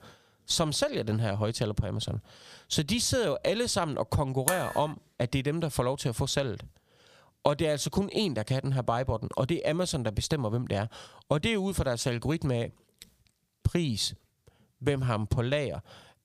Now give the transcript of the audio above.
som sælger den her højtaler på Amazon. Så de sidder jo alle sammen og konkurrerer om, at det er dem, der får lov til at få salget. Og det er altså kun én, der kan have den her buyboten, og det er Amazon, der bestemmer, hvem det er. Og det er jo ud fra deres algoritme af pris hvem har dem på lager,